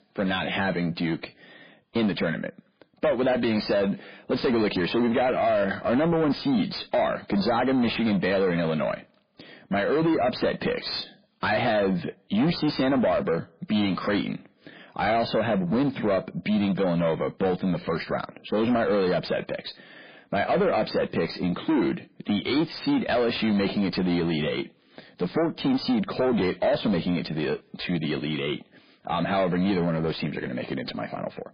for not having Duke in the tournament. But with that being said, let's take a look here. So we've got our our number one seeds are Gonzaga, Michigan, Baylor, and Illinois. My early upset picks, I have UC Santa Barbara beating Creighton. I also have Winthrop beating Villanova both in the first round. So those are my early upset picks. My other upset picks include the eighth seed LSU making it to the Elite Eight, the 14th seed Colgate also making it to the to the Elite Eight. Um, however, neither one of those teams are going to make it into my Final Four.